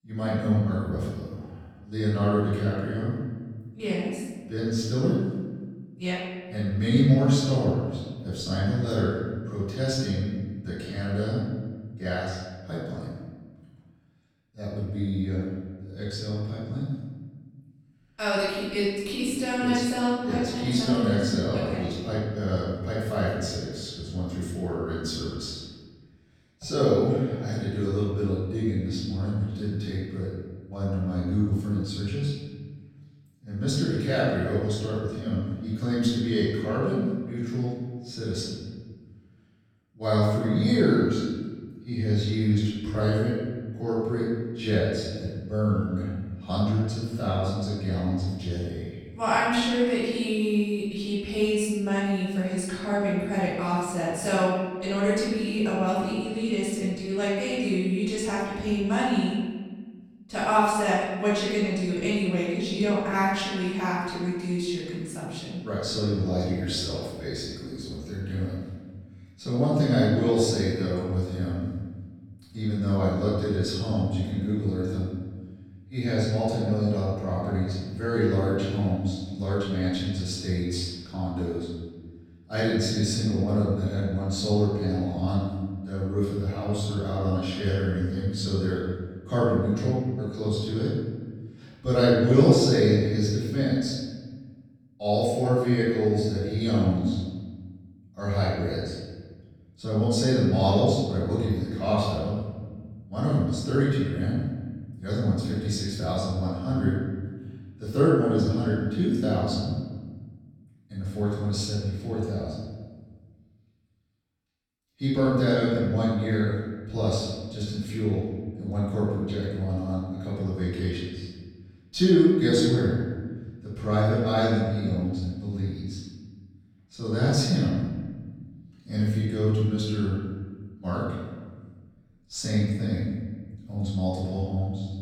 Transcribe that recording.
You might know Mark Ruffalo, Leonardo DiCaprio. Yes. Ben Stiller. Yep. And many more stars have signed a letter protesting the Canada gas pipeline. That would be uh, the XL pipeline. Oh, the key, it's Keystone XL it's, pipeline. Yeah, it's Keystone XL. Okay. It was pipe, uh, pipe five and six because one through four are in service. So I had to do a little bit of digging this morning, which didn't take but one of my Google friend searches. And Mr. DiCaprio, we'll start with him. He claims to be a carbon neutral citizen, while for years he has used private corporate jets that burn hundreds of thousands of gallons of jet a. Well, I'm sure that he he pays money for his carbon credit offset. So, in order to be a wealthy elitist and do like they do, you just have to pay money to offset what you're going to do anyway cuz you don't actually have to reduce your consumption. Right, so you'll lie to yourself basically is what they're doing. So, one thing I will say though with him, even though I looked at his homes, you can Google Earth them. He has multi-million dollar properties, very large homes, large mansions, estates, condos. I didn't see a single one of them that had one solar panel on the roof of the house or out on a shed or anything. So they're carbon neutral or close to it. But I will say in his defense, all four vehicles that he owns are hybrids. So I won't say the models, but I will give you the cost of them. One of them is 32 grand the other one's fifty six thousand one hundred the third one is a hundred and two thousand and the fourth one is seventy four thousand. he burnt that up in one year plus just in fuel and one corporate jet going on a couple of vacations two guess where the private island he owns in belize so that's him and if you go to mister mark same thing. Owns multiple homes,